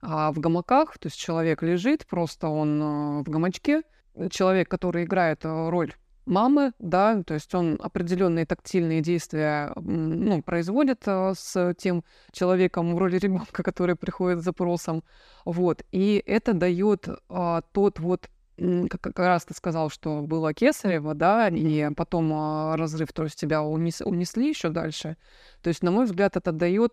в гамаках, то есть человек лежит просто он в гамочке, человек, который играет роль мамы, да, то есть он определенные тактильные действия ну, производит с тем человеком в роли ребенка, который приходит с запросом, вот, и это дает а, тот вот как раз ты сказал, что было кесарево, да, и потом разрыв, то есть тебя унес, унесли еще дальше. То есть на мой взгляд, это